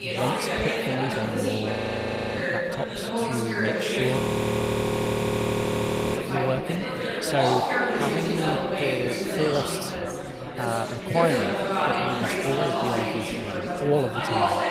want to put things on your laptops to make sure that you're working so having the forced uh, requirement that you must always be on a VPN all of the time